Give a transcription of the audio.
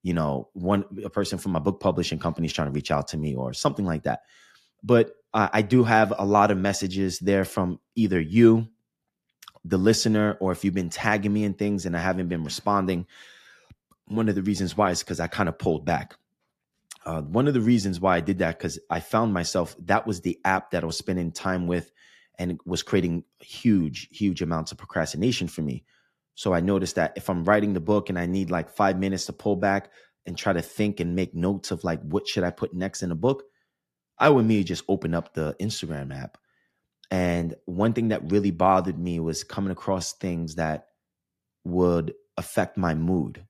you know, one a person from my book publishing company is trying to reach out to me or something like that. But uh, I do have a lot of messages there from either you, the listener, or if you've been tagging me and things and I haven't been responding. One of the reasons why is because I kind of pulled back. Uh, one of the reasons why I did that, because I found myself that was the app that I was spending time with and it was creating huge, huge amounts of procrastination for me. So I noticed that if I'm writing the book and I need like five minutes to pull back and try to think and make notes of like what should I put next in a book, I would me just open up the Instagram app. And one thing that really bothered me was coming across things that would affect my mood.